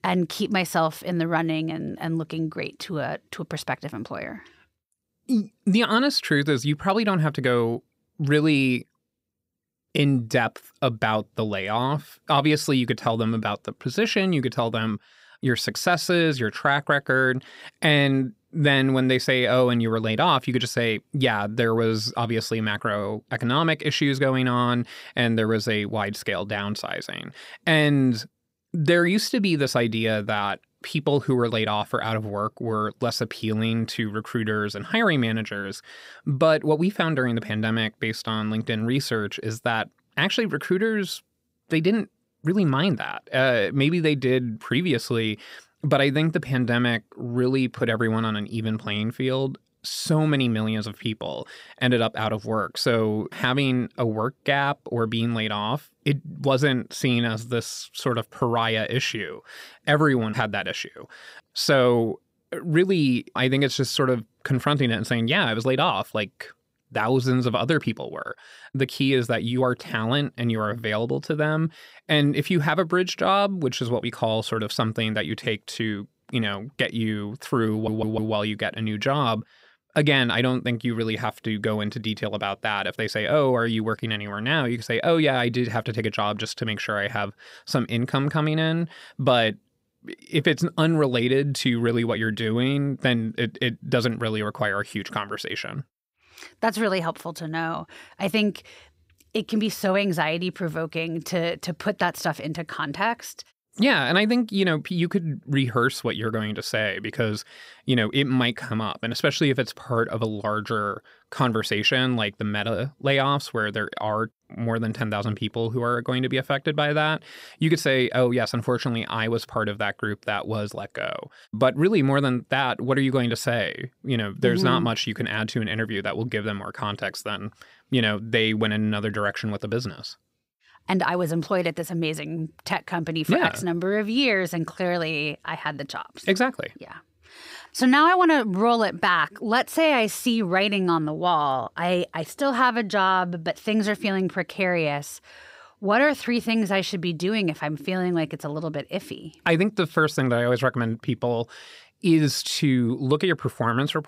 and keep myself in the running and, and looking great to a to a prospective employer. The honest truth is you probably don't have to go really in depth about the layoff. Obviously, you could tell them about the position, you could tell them your successes, your track record. And then when they say, oh, and you were laid off, you could just say, yeah, there was obviously macroeconomic issues going on, and there was a wide-scale downsizing. And there used to be this idea that people who were laid off or out of work were less appealing to recruiters and hiring managers but what we found during the pandemic based on linkedin research is that actually recruiters they didn't really mind that uh, maybe they did previously but i think the pandemic really put everyone on an even playing field so many millions of people ended up out of work so having a work gap or being laid off it wasn't seen as this sort of pariah issue everyone had that issue so really i think it's just sort of confronting it and saying yeah i was laid off like thousands of other people were the key is that you are talent and you are available to them and if you have a bridge job which is what we call sort of something that you take to you know get you through while you get a new job again i don't think you really have to go into detail about that if they say oh are you working anywhere now you can say oh yeah i did have to take a job just to make sure i have some income coming in but if it's unrelated to really what you're doing then it, it doesn't really require a huge conversation that's really helpful to know i think it can be so anxiety provoking to to put that stuff into context yeah, and I think, you know, you could rehearse what you're going to say because, you know, it might come up. And especially if it's part of a larger conversation like the Meta layoffs where there are more than 10,000 people who are going to be affected by that, you could say, "Oh, yes, unfortunately, I was part of that group that was let go." But really more than that, what are you going to say? You know, there's mm-hmm. not much you can add to an interview that will give them more context than, you know, they went in another direction with the business. And I was employed at this amazing tech company for yeah. X number of years, and clearly I had the jobs. Exactly. Yeah. So now I wanna roll it back. Let's say I see writing on the wall. I, I still have a job, but things are feeling precarious. What are three things I should be doing if I'm feeling like it's a little bit iffy? I think the first thing that I always recommend people is to look at your performance